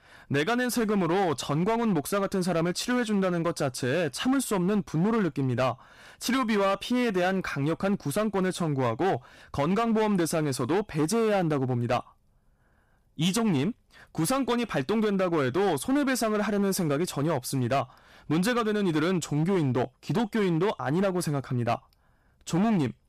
내가 낸 세금으로 전광훈 목사 같은 사람을 치료해준다는 것 자체에 참을 수 없는 분노를 느낍니다. 치료비와 피해에 대한 강력한 구상권을 청구하고 건강보험 대상에서도 배제해야 한다고 봅니다. 이종님, 구상권이 발동된다고 해도 손해배상을 하려는 생각이 전혀 없습니다. 문제가 되는 이들은 종교인도, 기독교인도 아니라고 생각합니다. 종욱님,